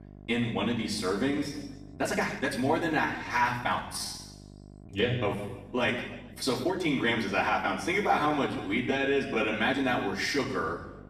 in one of these servings. That's like a that's more than a half ounce. Yeah. Of like so 14 grams is a half ounce. Think about how much weed that is, but imagine that were sugar,